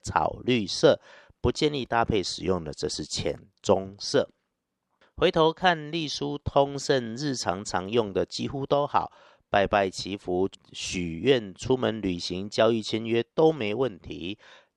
草绿色，不建议搭配使用的则是浅棕色。回头看隶书通圣，日常常用的几乎都好。拜拜祈福、许愿、出门旅行、交易签约都没问题